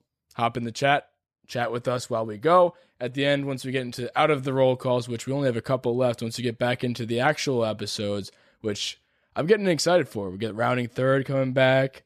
hop in the chat, chat with us while we go. At the end, once we get into out of the roll calls, which we only have a couple left, once we get back into the actual episodes, which I'm getting excited for. We get rounding third coming back,